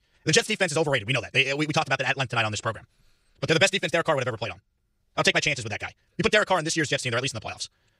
The Jets' defense is overrated. We know that. They, we, we talked about that at length tonight on this program. But they're the best defense Derek Carr would have ever played on. I'll take my chances with that guy you put derek carr on this year's jets team, they're at least in the playoffs.